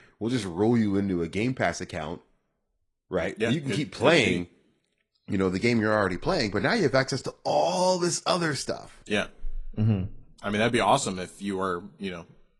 We'll just roll you into a Game Pass account, right? Yeah, you can good, keep playing. You know, the game you're already playing, but now you have access to all this other stuff. Yeah, mm-hmm. I mean, that'd be awesome if you are, you know,